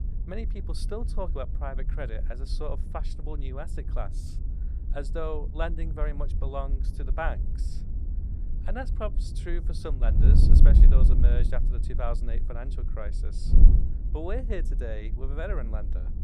many people still talk about private credit as a sort of fashionable new asset class, as though lending very much belongs to the banks. And that's perhaps true for some lenders, especially those emerged after the 2008 financial crisis. But we're here today with a veteran lender,